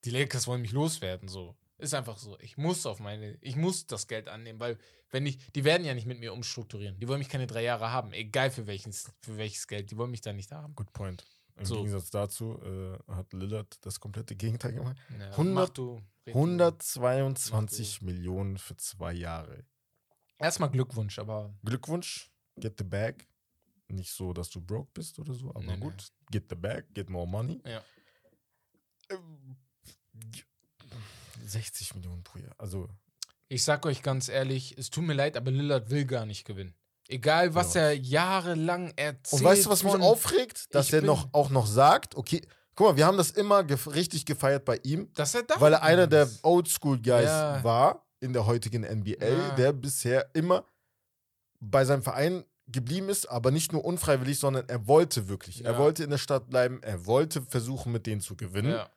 die Lakers wollen mich loswerden so ist einfach so ich muss auf meine ich muss das Geld annehmen weil wenn ich die werden ja nicht mit mir umstrukturieren die wollen mich keine drei Jahre haben egal für welches für welches Geld die wollen mich dann nicht haben good point im so. Gegensatz dazu äh, hat Lillard das komplette Gegenteil gemacht 100, Mach du, 122 du. Millionen für zwei Jahre erstmal Glückwunsch aber Glückwunsch get the bag nicht so dass du broke bist oder so aber nee, gut get the bag get more money ja. 60 Millionen pro Jahr. Also ich sag euch ganz ehrlich, es tut mir leid, aber Lillard will gar nicht gewinnen. Egal was also er jahrelang erzählt. Und weißt du, was mich aufregt, dass er noch auch noch sagt, okay, guck mal, wir haben das immer ge- richtig gefeiert bei ihm, dass er dachte, weil er einer der Old School Guys ja. war in der heutigen NBL, ja. der bisher immer bei seinem Verein geblieben ist, aber nicht nur unfreiwillig, sondern er wollte wirklich, ja. er wollte in der Stadt bleiben, er wollte versuchen, mit denen zu gewinnen. Ja.